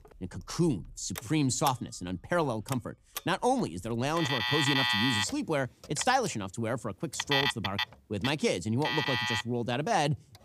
In a cocoon of supreme softness and unparalleled comfort. Not only is their loungewear cozy enough to use as sleepwear, it's stylish enough to wear for a quick stroll to the park with my kids. And you won't look like you just rolled out of bed,